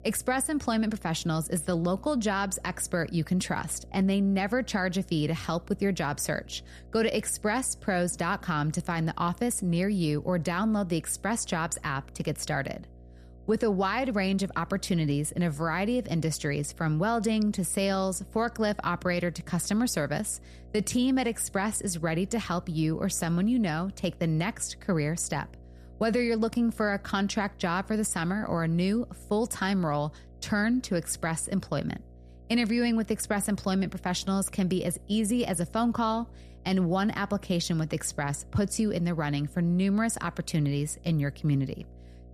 Express Employment Professionals is the local jobs expert you can trust, and they never charge a fee to help with your job search. Go to expresspros.com to find the office near you or download the Express Jobs app to get started. With a wide range of opportunities in a variety of industries, from welding to sales, forklift operator to customer service, the team at Express is ready to help you or someone you know take the next career step. Whether you're looking for a contract job for the summer or a new full time role, turn to Express Employment. Interviewing with Express Employment professionals can be as easy as a phone call, and one application with Express puts you in the running for numerous opportunities in your community.